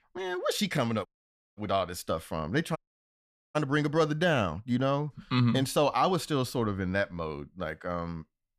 man where's she coming up with all this stuff from they trying to bring a brother down you know mm-hmm. and so i was still sort of in that mode like um,